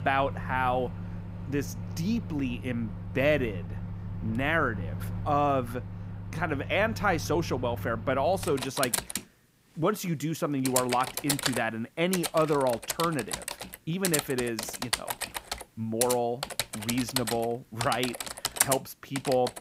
how this deeply embedded narrative of kind of anti-social welfare but also just like once you do something you are locked into that and any other alternative even if it is you know moral reasonable right helps people